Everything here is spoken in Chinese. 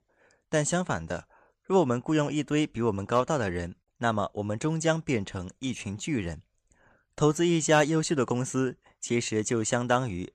；但相反的，如果我们雇佣一堆比我们高大的人，那么我们终将变成一群巨人。”投资一家优秀的公司，其实就相当于